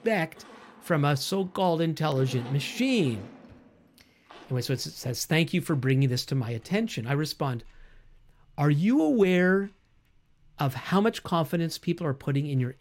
from a so called intelligent machine. Anyway, so it says, Thank you for bringing this to my attention. I respond, are you aware of how much confidence people are putting in your